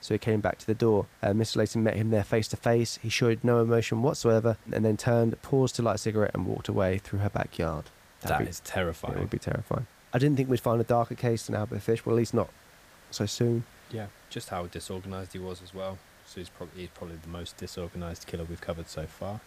So he came back to the door. Uh, Mr. Layton met him there face to face. He showed no emotion whatsoever and then turned, paused to light a cigarette, and walked away through her backyard. That'd that be, is terrifying. Yeah, it would be terrifying. I didn't think we'd find a darker case than Albert Fish. Well, at least not so soon. Yeah. Just how disorganized he was as well. So he's probably, he's probably the most disorganized killer we've covered so far.